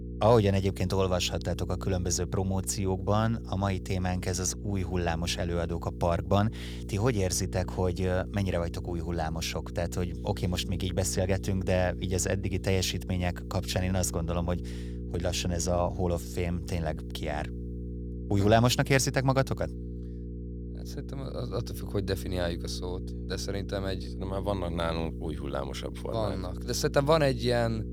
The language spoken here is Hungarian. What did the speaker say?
Ahogyan egyébként olvashattátok a különböző promóciókban, a mai témánk ez az új hullámos előadók a parkban. Ti hogy érzitek, hogy mennyire vagytok új hullámosok? Tehát, hogy oké, most még így beszélgetünk, de így az eddigi teljesítmények kapcsán én azt gondolom, hogy, hogy lassan ez a Hall of Fame tényleg kiár. Új hullámosnak érzitek magatokat? Hát szerintem az attól függ, hogy definiáljuk a szót, de szerintem egy... Szerintem már vannak nálunk új hullámosabb formák. Vannak, de szerintem van egy ilyen...